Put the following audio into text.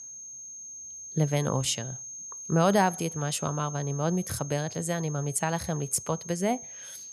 לבין עושר. מאוד אהבתי את מה שהוא אמר ואני מאוד מתחברת לזה, אני ממליצה לכם לצפות בזה.